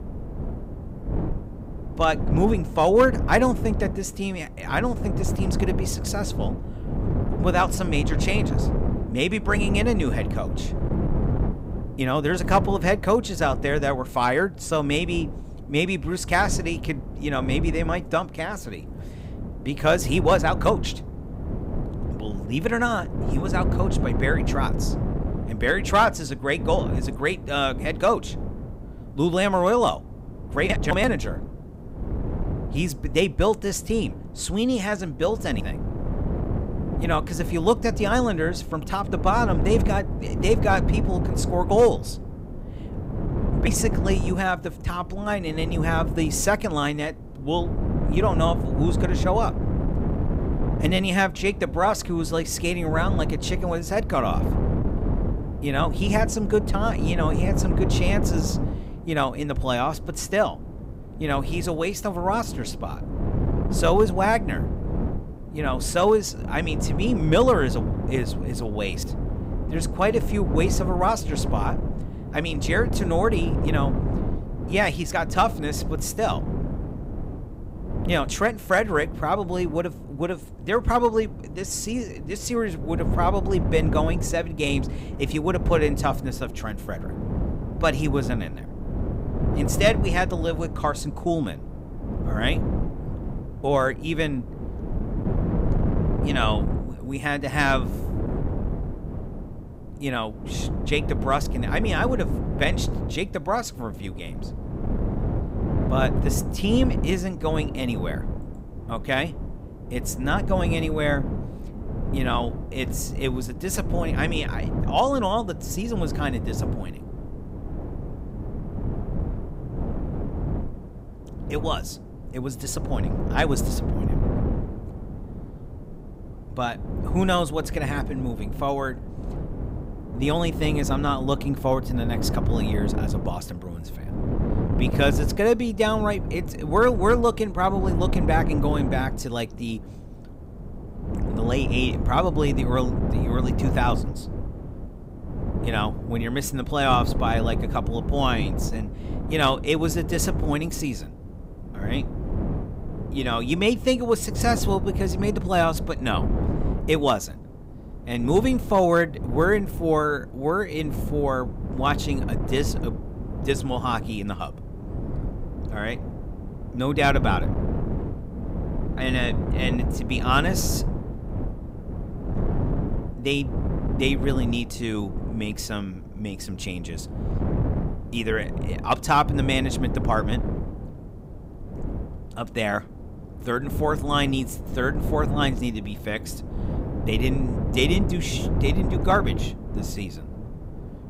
But moving forward, I don't think that this team, I don't think this team's going to be successful without some major changes. Maybe bringing in a new head coach. You know, there's a couple of head coaches out there that were fired, so maybe, maybe Bruce Cassidy could, you know, maybe they might dump Cassidy because he was outcoached. Believe it or not, he was outcoached by Barry Trotz. And Barry Trotz is a great, goal, is a great uh, head coach. Lou Lamarillo, great general manager. He's they built this team. Sweeney hasn't built anything. You know, because if you looked at the Islanders from top to bottom, they've got, they've got people who can score goals. Basically, you have the top line and then you have the second line that will you don't know if, who's going to show up. And then you have Jake Debrusque who was like skating around like a chicken with his head cut off. You know, he had some good time, you know, he had some good chances, you know, in the playoffs, but still. You know, he's a waste of a roster spot. So is Wagner. You know, so is I mean, to me, Miller is a is is a waste. There's quite a few wastes of a roster spot. I mean, Jared Tenorti, you know, yeah, he's got toughness, but still. You know, Trent Frederick probably would have would have they're probably this season, this series would have probably been going seven games if you would have put in toughness of Trent Frederick. But he wasn't in there. Instead, we had to live with Carson Kuhlman, all right, or even, you know, we had to have, you know, Jake and I mean, I would have benched Jake DeBrusque for a few games. But this team isn't going anywhere, okay? It's not going anywhere, you know. It's it was a disappointing. I mean, I all in all, the season was kind of disappointing. it was it was disappointing i was disappointed but who knows what's going to happen moving forward the only thing is i'm not looking forward to the next couple of years as a boston bruins fan because it's going to be downright it's, we're, we're looking probably looking back and going back to like the the late 8 probably the early, the early 2000s you know when you're missing the playoffs by like a couple of points and you know it was a disappointing season all right. You know, you may think it was successful because you made the playoffs, but no. It wasn't. And moving forward, we're in for we're in for watching a, dis, a dismal hockey in the hub. All right. No doubt about it. And uh, and to be honest, they they really need to make some make some changes either up top in the management department up there, third and fourth line needs third and fourth lines need to be fixed. They didn't. They didn't do. Sh- they didn't do garbage this season.